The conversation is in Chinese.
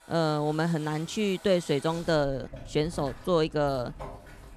呃，我们很难去对水中的选手做一个。